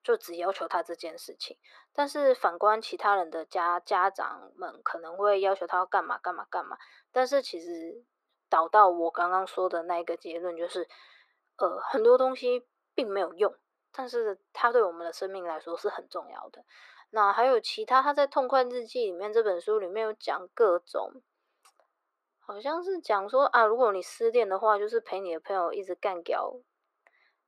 就只要求他这件事情。但是反观其他人的家家长们可能会要求他要干嘛干嘛干嘛，但是其实导到我刚刚说的那个结论就是，呃，很多东西并没有用，但是他对我们的生命来说是很重要的。那还有其他，他在《痛快日记》里面这本书里面有讲各种，好像是讲说啊，如果你失恋的话，就是陪你的朋友一直干掉